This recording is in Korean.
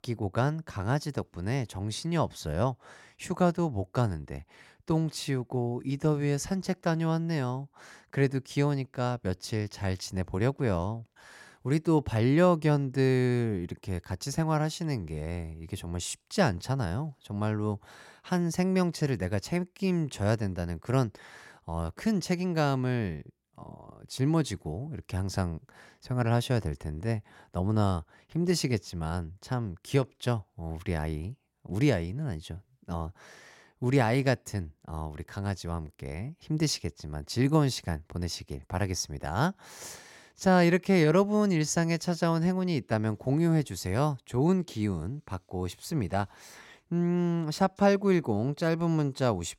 간 강아지 덕분에 정신이 없어요. 휴가도 못 가는데 똥 치우고 이더위에 산책 다녀왔네요. 그래도 귀여우니까 며칠 잘 지내보려고요. 우리도 반려견들 이렇게 같이 생활하시는 게 이게 정말 쉽지 않잖아요. 정말로 한 생명체를 내가 책임져야 된다는 그런 큰 책임감을 어, 짊어지고, 이렇게 항상 생활을 하셔야 될 텐데, 너무나 힘드시겠지만, 참 귀엽죠? 어, 우리 아이. 우리 아이는 아니죠. 어, 우리 아이 같은, 어, 우리 강아지와 함께 힘드시겠지만, 즐거운 시간 보내시길 바라겠습니다. 자, 이렇게 여러분 일상에 찾아온 행운이 있다면 공유해주세요. 좋은 기운 받고 싶습니다. 음, 샵8910, 짧은 문자